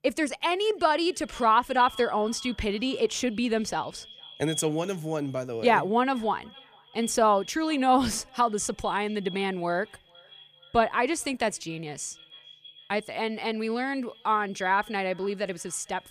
If there's anybody to profit off their own stupidity, it should be themselves. And it's a one-of-one, one, by the way. Yeah, one-of-one. One. And so truly knows how the supply and the demand work. But I just think that's genius, I th- and and we learned on draft night I believe that it was his